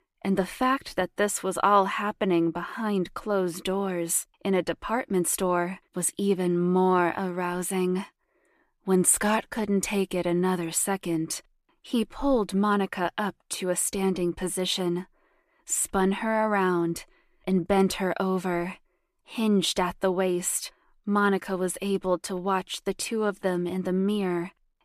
And the fact that this was all happening behind closed doors in a department store was even more arousing. When Scott couldn't take it another second, he pulled Monica up to a standing position, spun her around, and bent her over. Hinged at the waist, Monica was able to watch the two of them in the mirror.